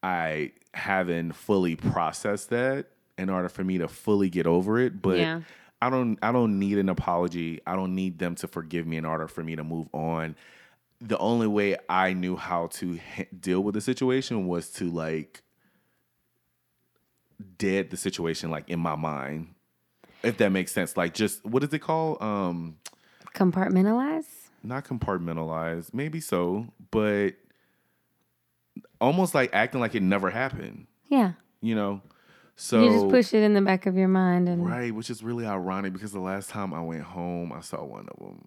I haven't fully processed that in order for me to fully get over it, but yeah. I don't I don't need an apology. I don't need them to forgive me in order for me to move on. The only way I knew how to deal with the situation was to like dead the situation like in my mind. If that makes sense, like just what is it called? Um, compartmentalize? Not compartmentalized, maybe so, but almost like acting like it never happened. Yeah, you know, so you just push it in the back of your mind, and right, which is really ironic because the last time I went home, I saw one of them,